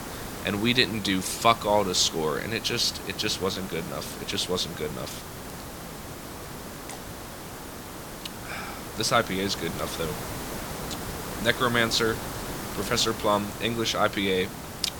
and we didn't do fuck all to score. And it just, it just wasn't good enough. It just wasn't good enough. This IPA is good enough though. Necromancer, Professor Plum, English IPA.